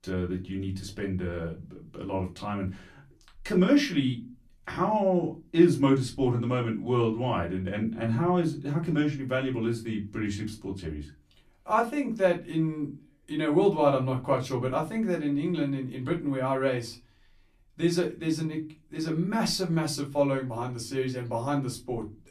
uh, that you need to spend uh, a lot of time and commercially, how is motorsport in the moment worldwide and and and how is how commercially valuable is the british super sport series i think that in you know worldwide i'm not quite sure but i think that in england in, in britain where i race there's a there's a there's a massive massive following behind the series and behind the sport uh,